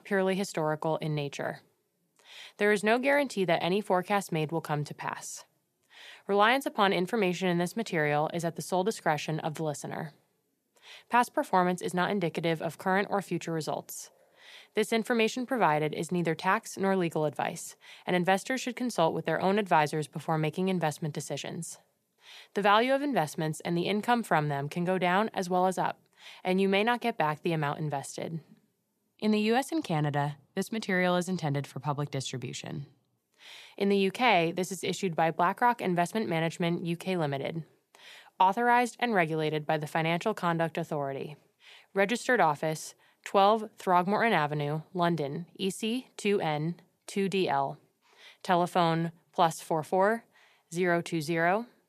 purely historical in nature. There is no guarantee that any forecast made will come to pass. Reliance upon information in this material is at the sole discretion of the listener. Past performance is not indicative of current or future results. This information provided is neither tax nor legal advice, and investors should consult with their own advisors before making investment decisions the value of investments and the income from them can go down as well as up and you may not get back the amount invested in the us and canada this material is intended for public distribution in the uk this is issued by blackrock investment management uk limited authorized and regulated by the financial conduct authority registered office 12 throgmorton avenue london ec 2n 2dl telephone plus four four zero two zero